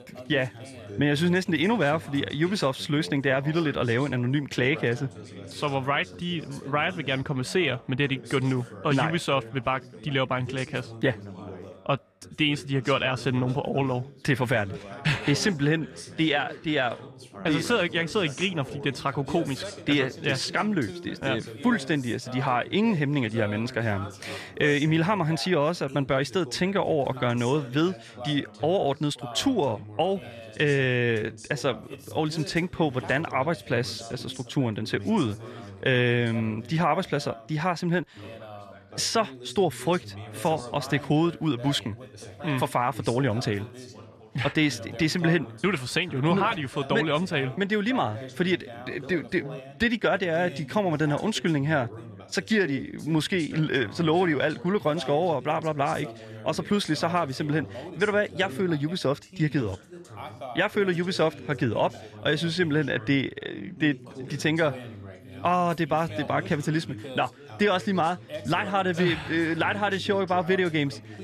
Ja, men jeg synes næsten, det er endnu værre, fordi Ubisofts løsning det er og lidt at lave en anonym klagekasse. Så hvor Riot, Riot, vil gerne kompensere, men det har de ikke gjort nu, og Nej. Ubisoft vil bare, de laver bare en klagekasse? Ja. Yeah og det eneste de har gjort er at sætte nogen på overlov. Det er forfærdeligt. Det er simpelthen det er det er det... Altså, jeg sidder, jeg sidder og griner fordi det er trakokomisk. Det er, altså, er ja. skamløst. Det, ja. det er fuldstændig, altså de har ingen af de her mennesker her. Øh, Emil Hammer han siger også at man bør i stedet tænke over at gøre noget ved de overordnede strukturer og øh, altså og ligesom tænke på hvordan arbejdspladsstrukturen altså ser ud. Øh, de her arbejdspladser, de har simpelthen så stor frygt for at stikke hovedet ud af busken mm. for far for dårlig omtale. Ja. Og det er, det, det er, simpelthen... Nu er det for sent jo. Nu men, har de jo fået dårlig omtale. Men det er jo lige meget. Fordi det, det, det, det, det, det, de gør, det er, at de kommer med den her undskyldning her. Så giver de måske... Så lover de jo alt guld og grønne over og bla bla bla. Ikke? Og så pludselig så har vi simpelthen... Ved du hvad? Jeg føler, at Ubisoft de har givet op. Jeg føler, at Ubisoft har givet op. Og jeg synes simpelthen, at det, det de tænker... Åh, det er, bare, det er bare kapitalisme. Nå, det er også lige meget light-hearted, øh. Øh, light-hearted show bare video games.